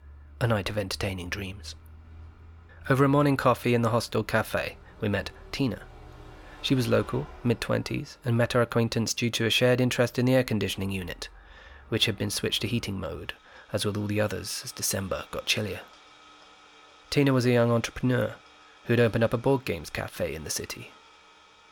a night of entertaining dreams over a morning coffee in the hostel cafe we met Tina she was local, mid twenties, and met her acquaintance due to a shared interest in the air conditioning unit, which had been switched to heating mode, as with all the others as December got chillier. Tina was a young entrepreneur who'd opened up a board games cafe in the city.